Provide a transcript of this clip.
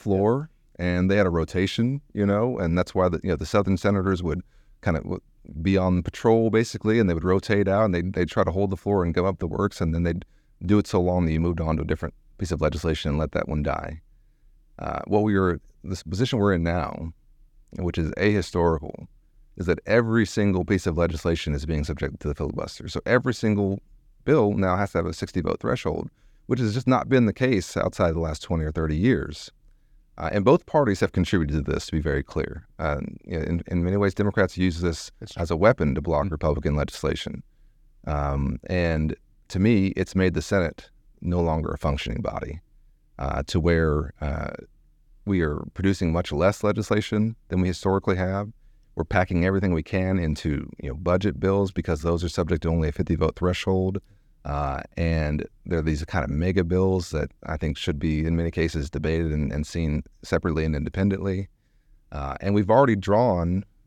floor and they had a rotation, you know, and that's why the, you know, the southern senators would kind of be on patrol, basically, and they would rotate out and they'd, they'd try to hold the floor and give up the works and then they'd do it so long that you moved on to a different piece of legislation and let that one die. Uh, what we are, this position we're in now, which is ahistorical is that every single piece of legislation is being subjected to the filibuster. So every single bill now has to have a 60 vote threshold, which has just not been the case outside of the last 20 or 30 years. Uh, and both parties have contributed to this, to be very clear. Uh, in, in many ways, Democrats use this as a weapon to block Republican legislation. Um, and to me, it's made the Senate no longer a functioning body uh, to where. Uh, we are producing much less legislation than we historically have. We're packing everything we can into you know, budget bills because those are subject to only a 50-vote threshold, uh, and there are these kind of mega bills that I think should be, in many cases, debated and, and seen separately and independently. Uh, and we've already drawn